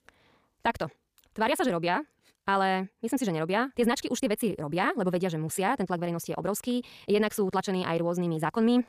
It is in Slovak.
Takto. Tvária sa, že robia, ale... Myslím si, že nerobia. Tie značky už tie veci robia, lebo vedia, že musia. Ten tlak verejnosti je obrovský. Jednak sú utlačení aj rôznymi zákonmi.